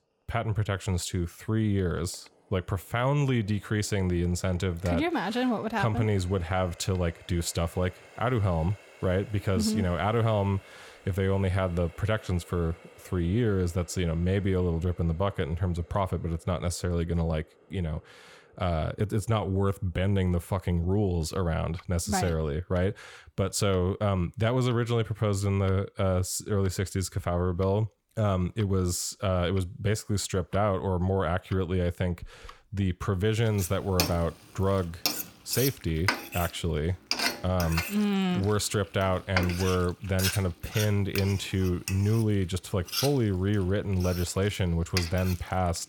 patent protections to 3 years like profoundly decreasing the incentive that Can you imagine what would happen Companies would have to like do stuff like Aduhelm Right, because mm-hmm. you know, home, if they only had the protections for three years, that's you know maybe a little drip in the bucket in terms of profit, but it's not necessarily going to like you know, uh, it, it's not worth bending the fucking rules around necessarily, right? right? But so um, that was originally proposed in the uh, early '60s Kefauver bill. Um, it was uh, it was basically stripped out, or more accurately, I think the provisions that were about drug safety actually. Um, mm. were stripped out and were then kind of pinned into newly just like fully rewritten legislation which was then